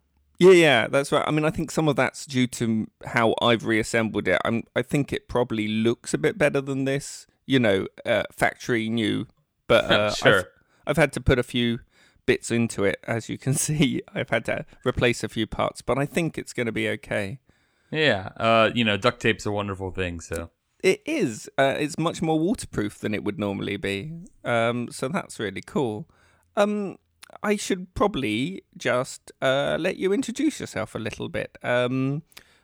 Yeah. Yeah. That's right. I mean, I think some of that's due to how I've reassembled it. I I think it probably looks a bit better than this, you know, uh, factory new. But uh, sure. I've, I've had to put a few bits into it as you can see I've had to replace a few parts but I think it's going to be okay. Yeah, uh you know duct tapes are wonderful thing so. It is. Uh, it's much more waterproof than it would normally be. Um so that's really cool. Um I should probably just uh let you introduce yourself a little bit. Um